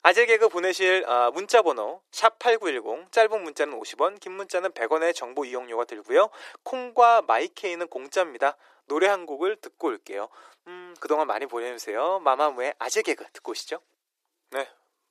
아재 개그 보내실 어, 문자번호 #8910 짧은 문자는 50원, 긴 문자는 100원의 정보 이용료가 들고요. 콩과 마이케이는 공짜입니다. 노래 한 곡을 듣고 올게요. 음, 그동안 많이 보내주세요. 마마무의 아재 개그 듣고 오시죠. 네.